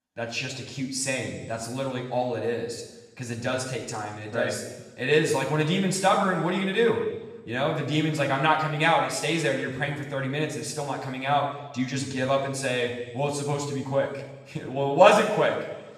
that's just a cute saying. That's literally all it is. Cause it does take time and it right? does it is like when a demon's stubborn, what are you gonna do? You know, if a demon's like, I'm not coming out and it stays there and you're praying for 30 minutes and it's still not coming out, do you just give up and say, Well, it's supposed to be quick? well, it wasn't quick.